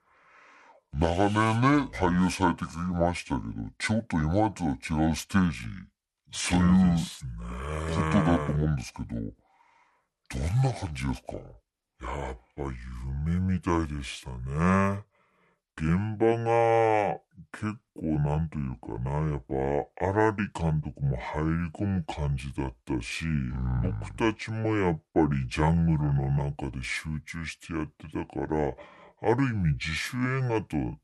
、はい、長年ね俳優されてきましたけどちょっと今までとは違うステージそういうことだと思うんですけどす、ね、どんな感じですかやっぱ夢みたたいでしたね現場が結構なんというかなやっぱ荒利監督も入り込む感じだったし、うん、僕たちもやっぱりジャングルの中で集中してやってたからある意味自主映画と